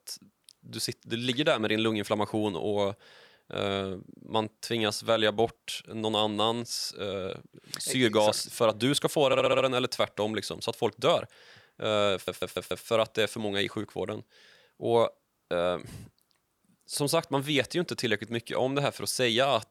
du, sitter, du ligger där med din lunginflammation och uh, man tvingas välja bort någon annans uh, syrgas Exakt. för att du ska få den eller tvärtom, liksom, så att folk dör uh, för att det är för många i sjukvården. och... Uh, som sagt, man vet ju inte tillräckligt mycket om det här för att säga